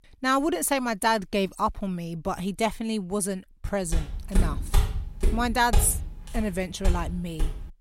Now, I wouldn't say my dad gave up on me, but he definitely wasn't present enough. My dad's an adventurer like me.